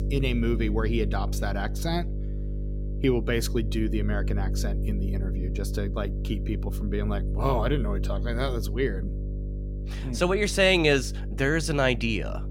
in a movie where he adopts that accent, he will basically do the American accent in the interview just to like keep people from being like, Whoa, I didn't know he talked like that. That's weird. So what you're saying is there's an idea